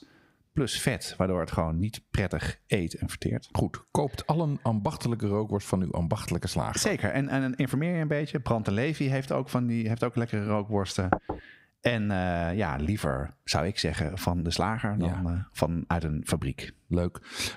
plus vet, waardoor het gewoon niet prettig eet en verteert. Goed, koopt al een ambachtelijke rookworst van uw ambachtelijke slager. Zeker, en, en informeer je een beetje: Brant en Levi heeft ook lekkere rookworsten. En uh, ja, liever zou ik zeggen van de slager dan ja. uh, vanuit een fabriek. Leuk. Oké,